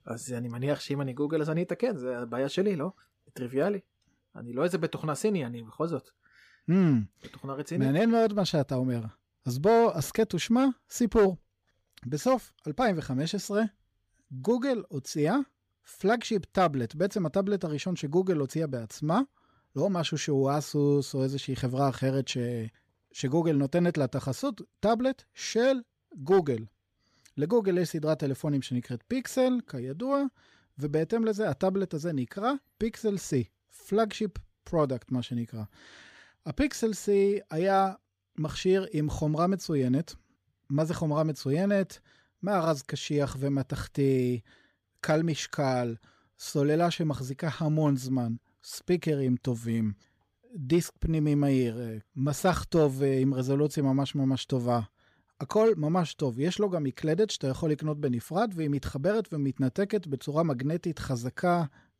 אז אני מניח שאם אני גוגל אז אני אתקן, זה הבעיה שלי, לא? זה טריוויאלי. אני לא איזה בתוכנה סיני, אני בכל זאת, mm. בית תוכנה רצינית. מעניין מאוד מה שאתה אומר. אז בוא אסכה תושמע סיפור. בסוף 2015, גוגל הוציאה פלאגשיפ טאבלט, בעצם הטאבלט הראשון שגוגל הוציאה בעצמה, לא משהו שהוא אסוס או איזושהי חברה אחרת ש... שגוגל נותנת לה את טאבלט של גוגל. לגוגל יש סדרת טלפונים שנקראת פיקסל, כידוע, ובהתאם לזה הטאבלט הזה נקרא פיקסל C, flagship product מה שנקרא. הפיקסל C היה מכשיר עם חומרה מצוינת. מה זה חומרה מצוינת? מארז קשיח ומתחתי, קל משקל, סוללה שמחזיקה המון זמן, ספיקרים טובים, דיסק פנימי מהיר, מסך טוב עם רזולוציה ממש ממש טובה. הכל ממש טוב, יש לו גם מקלדת שאתה יכול לקנות בנפרד, והיא מתחברת ומתנתקת בצורה מגנטית חזקה,